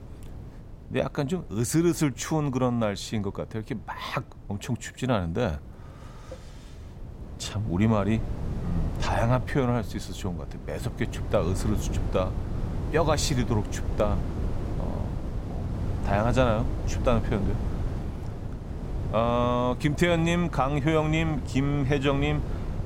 근데 약간 좀 으슬으슬 추운 그런 날씨인 것 같아요 이렇게 막 엄청 춥진 않은데 참 우리 말이 음 다양한 표현을 할수 있어서 좋은 것 같아요. 매섭게 춥다, 으슬으슬 춥다, 뼈가 시리도록 춥다. 어, 뭐 다양하잖아요. 춥다는 표현도요. 어, 김태현 님, 강효영 님, 김혜정 님,